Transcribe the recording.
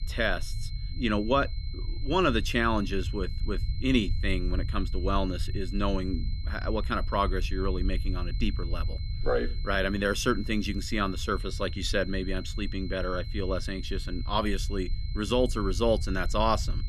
tests, you know what one of the challenges with with anything when it comes to wellness is knowing how, what kind of progress you're really making on a deeper level, right, right? I mean, there are certain things you can see on the surface, like you said, maybe I'm sleeping better, I feel less anxious, and obviously results are results, and that's awesome.